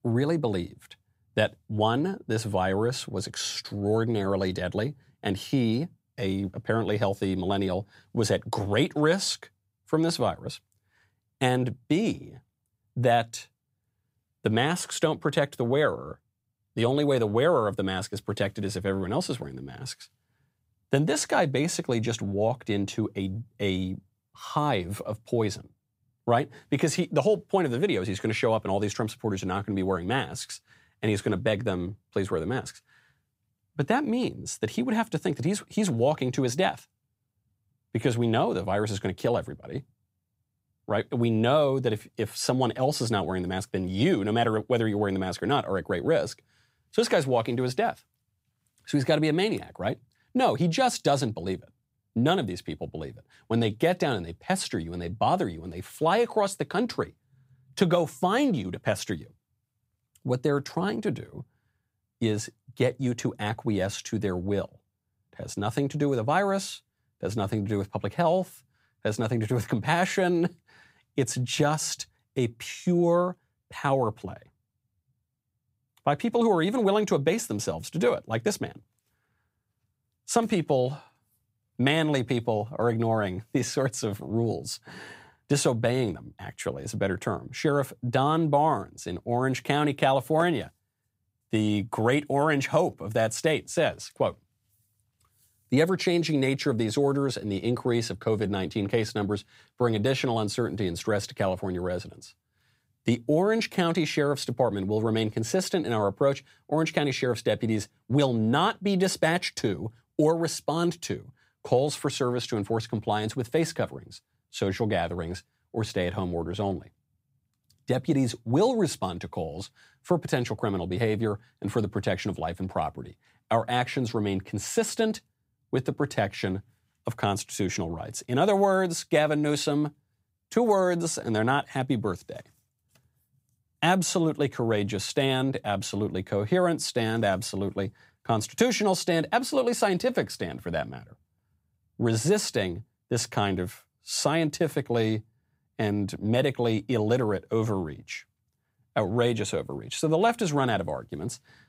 really believed, that one, this virus was extraordinarily deadly, and he, a apparently healthy millennial, was at great risk from this virus, and B, that the masks don't protect the wearer. The only way the wearer of the mask is protected is if everyone else is wearing the masks. Then this guy basically just walked into a, a hive of poison, right? Because he, the whole point of the video is he's going to show up, and all these Trump supporters are not going to be wearing masks. And he's going to beg them, please wear the masks. But that means that he would have to think that he's, he's walking to his death. Because we know the virus is going to kill everybody, right? We know that if, if someone else is not wearing the mask, then you, no matter whether you're wearing the mask or not, are at great risk. So this guy's walking to his death. So he's got to be a maniac, right? No, he just doesn't believe it. None of these people believe it. When they get down and they pester you and they bother you and they fly across the country to go find you to pester you. What they're trying to do is get you to acquiesce to their will. It has nothing to do with a virus, it has nothing to do with public health, it has nothing to do with compassion. It's just a pure power play by people who are even willing to abase themselves to do it, like this man. Some people, manly people, are ignoring these sorts of rules disobeying them actually is a better term sheriff don barnes in orange county california the great orange hope of that state says quote the ever changing nature of these orders and the increase of covid-19 case numbers bring additional uncertainty and stress to california residents the orange county sheriff's department will remain consistent in our approach orange county sheriff's deputies will not be dispatched to or respond to calls for service to enforce compliance with face coverings Social gatherings, or stay at home orders only. Deputies will respond to calls for potential criminal behavior and for the protection of life and property. Our actions remain consistent with the protection of constitutional rights. In other words, Gavin Newsom, two words and they're not happy birthday. Absolutely courageous stand, absolutely coherent stand, absolutely constitutional stand, absolutely scientific stand for that matter, resisting this kind of scientifically and medically illiterate overreach outrageous overreach so the left has run out of arguments